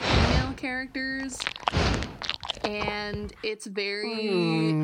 female characters and it's very